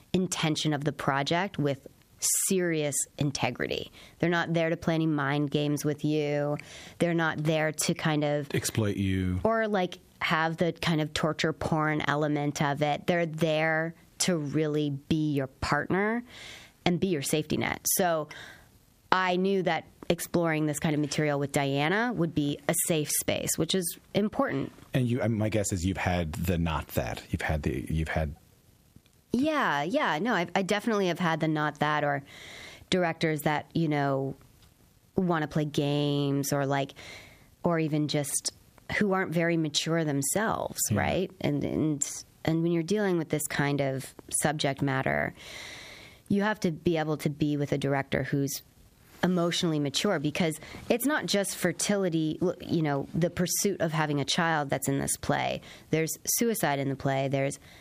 intention of the project with serious integrity. They're not there to play any mind games with you. They're not there to kind of exploit you or like have the kind of torture porn element of it. They're there to really be your partner and be your safety net. So I knew that exploring this kind of material with Diana would be a safe space, which is important. And you, my guess is you've had the, not that you've had the, you've had. The- yeah. Yeah. No, I've, I definitely have had the, not that or directors that, you know, want to play games or like, or even just who aren't very mature themselves. Yeah. Right. And, and, and when you're dealing with this kind of subject matter, you have to be able to be with a director who's, emotionally mature because it's not just fertility you know the pursuit of having a child that's in this play there's suicide in the play there's